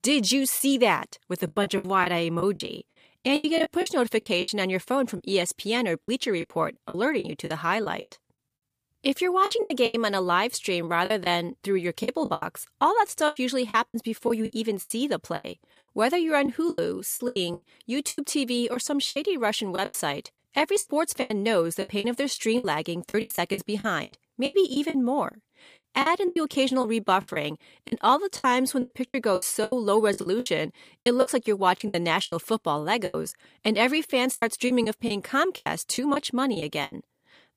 Did you see that? with a bunch of wide eye emoji. And you get a push notification on your phone from ESPN or Bleacher Report alerting you to the highlight. If you're watching the game on a live stream rather than through your cable box, all that stuff usually happens before you even see the play. Whether you're on Hulu, Sling, YouTube TV, or some shady Russian website, every sports fan knows the pain of their stream lagging 30 seconds behind, maybe even more. Add in the occasional rebuffering, and all the times when the picture goes so low resolution, it looks like you're watching the national football Legos, and every fan starts dreaming of paying Comcast too much money again.